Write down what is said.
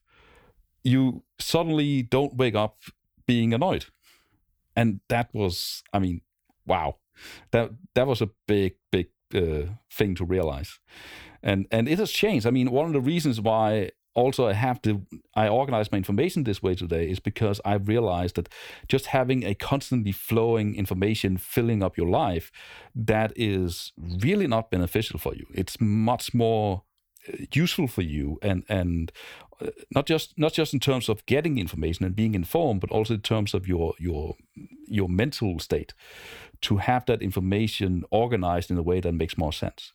you suddenly don't wake up being annoyed. And that was, I mean, wow, that, that was a big, big uh, thing to realize, and and it has changed. I mean, one of the reasons why also I have to I organize my information this way today is because I realized that just having a constantly flowing information filling up your life, that is really not beneficial for you. It's much more useful for you and and not just not just in terms of getting information and being informed, but also in terms of your your your mental state to have that information organized in a way that makes more sense